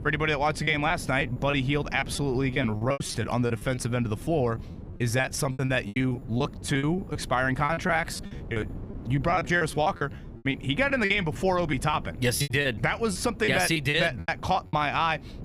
anybody that watched the game last night, Buddy Healed absolutely, again, roasted on the defensive end of the floor. Is that something that you look to, expiring contracts? You know you brought up Jairus Walker. I mean, he got in the game before Obi Toppin. Yes, he did. That was something yes, that, he did. That, that caught my eye.